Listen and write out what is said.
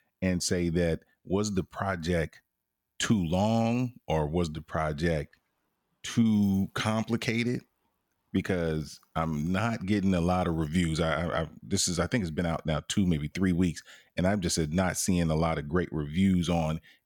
and say that was the project too long or was the project too complicated? Because I'm not getting a lot of reviews. I, I this is I think it's been out now two maybe three weeks, and I'm just not seeing a lot of great reviews on